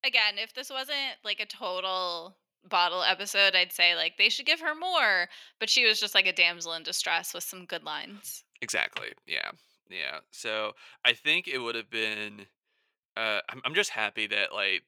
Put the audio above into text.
Again, if this wasn't like a total bottle episode, I'd say like they should give her more, but she was just like a damsel in distress with some good lines. Exactly. Yeah. Yeah. So, I think it would have been uh I'm, I'm just happy that like